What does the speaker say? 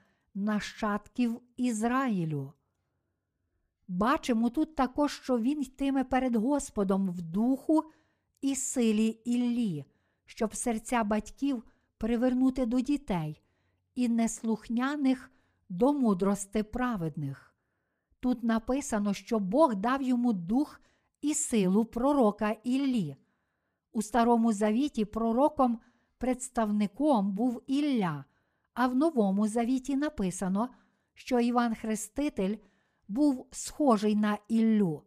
нащадків Ізраїлю. Бачимо тут також, що Він йтиме перед Господом в духу і силі іллі, щоб серця батьків привернути до дітей і неслухняних до мудрости праведних. Тут написано, що Бог дав йому дух і силу пророка Іллі. У старому завіті пророком представником був Ілля, а в новому завіті написано, що Іван Хреститель був схожий на Іллю.